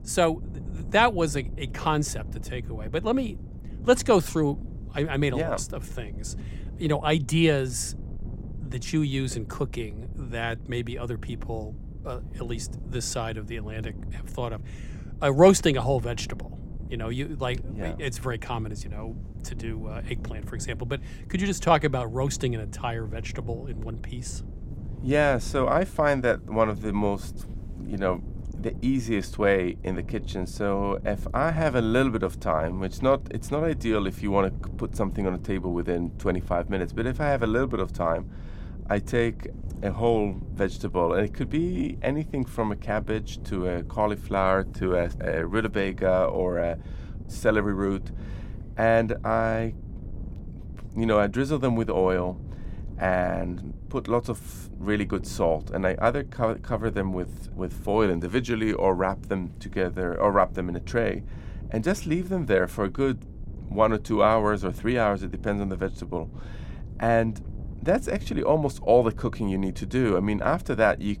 So th- that was a a concept to take away. But let me let's go through. I, I made a yeah. list of things, you know, ideas that you use in cooking that maybe other people, uh, at least this side of the Atlantic, have thought of. Uh, roasting a whole vegetable, you know, you like yeah. it's very common, as you know, to do uh, eggplant, for example. But could you just talk about roasting an entire vegetable in one piece? Yeah. So I find that one of the most you know. The easiest way in the kitchen. So, if I have a little bit of time, it's not it's not ideal if you want to put something on a table within twenty five minutes. But if I have a little bit of time, I take a whole vegetable, and it could be anything from a cabbage to a cauliflower to a, a rutabaga or a celery root, and I, you know, I drizzle them with oil and put lots of really good salt and i either co- cover them with, with foil individually or wrap them together or wrap them in a tray and just leave them there for a good one or two hours or 3 hours it depends on the vegetable and that's actually almost all the cooking you need to do i mean after that you